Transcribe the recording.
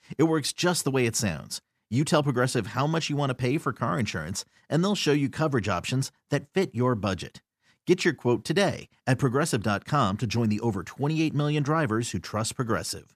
It works just the way it sounds. You tell Progressive how much you want to pay for car insurance, and they'll show you coverage options that fit your budget. Get your quote today at progressive.com to join the over 28 million drivers who trust Progressive.